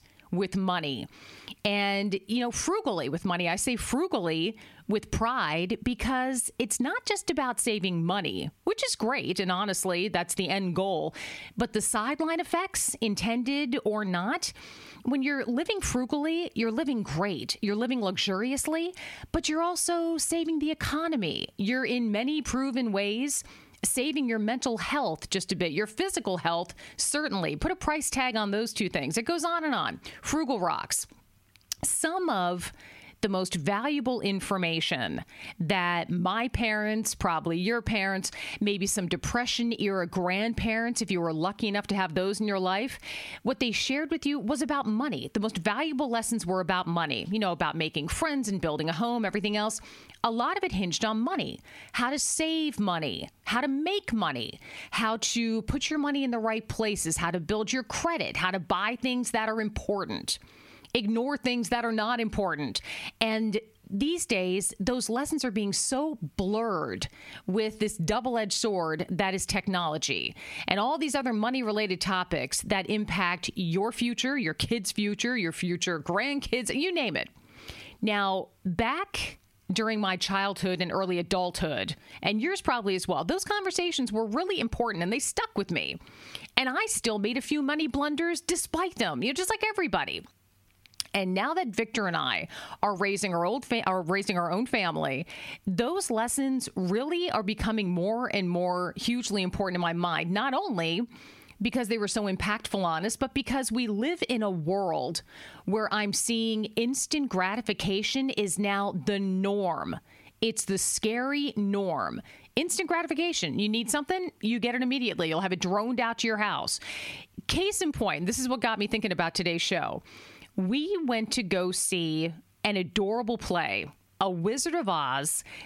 with money and you know frugally with money i say frugally with pride because it's not just about saving money which is great and honestly that's the end goal but the sideline effects intended or not when you're living frugally you're living great you're living luxuriously but you're also saving the economy you're in many proven ways saving your mental health just a bit your physical health certainly put a price tag on those two things it goes on and on frugal rocks some of the most valuable information that my parents, probably your parents, maybe some depression era grandparents, if you were lucky enough to have those in your life, what they shared with you was about money. The most valuable lessons were about money, you know, about making friends and building a home, everything else. A lot of it hinged on money how to save money, how to make money, how to put your money in the right places, how to build your credit, how to buy things that are important ignore things that are not important and these days those lessons are being so blurred with this double-edged sword that is technology and all these other money related topics that impact your future, your kids' future, your future grandkids, you name it. Now, back during my childhood and early adulthood, and yours probably as well, those conversations were really important and they stuck with me. And I still made a few money blunders despite them. You're know, just like everybody. And now that Victor and I are raising our old, fa- are raising our own family, those lessons really are becoming more and more hugely important in my mind. Not only because they were so impactful on us, but because we live in a world where I'm seeing instant gratification is now the norm. It's the scary norm. Instant gratification. You need something, you get it immediately. You'll have it droned out to your house. Case in point, this is what got me thinking about today's show. We went to go see an adorable play, A Wizard of Oz,